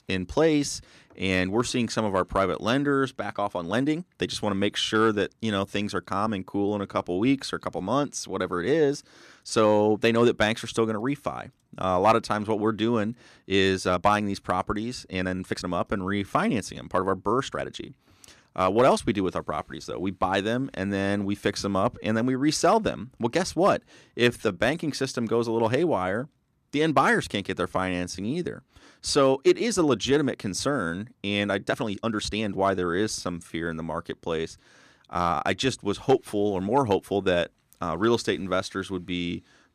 in place and we're seeing some of our private lenders back off on lending they just want to make sure that you know things are calm and cool in a couple weeks or a couple months whatever it is so they know that banks are still going to refi uh, a lot of times what we're doing is uh, buying these properties and then fixing them up and refinancing them part of our burr strategy uh, what else we do with our properties though we buy them and then we fix them up and then we resell them well guess what if the banking system goes a little haywire the end buyers can't get their financing either. So it is a legitimate concern. And I definitely understand why there is some fear in the marketplace. Uh, I just was hopeful or more hopeful that uh, real estate investors would be